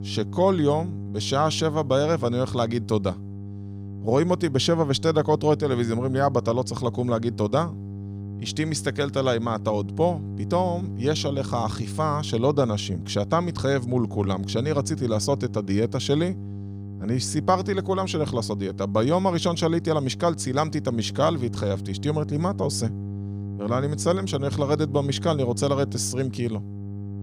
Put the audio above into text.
שכל יום בשעה שבע בערב אני הולך להגיד תודה. רואים אותי בשבע ושתי דקות רואה טלוויזיה, אומרים לי, אבא, אתה לא צריך לקום להגיד תודה? אשתי מסתכלת עליי, מה, אתה עוד פה? פתאום יש עליך אכיפה של עוד אנשים. כשאתה מתחייב מול כולם, כשאני רציתי לעשות את הדיאטה שלי, אני סיפרתי לכולם שאני הולך לעשות דיאטה. ביום הראשון שעליתי על המשקל, צילמתי את המשקל והתחייבתי. אשתי אומרת לי, מה אתה עושה? אומר לה, אני מצלם שאני הולך לרדת במ�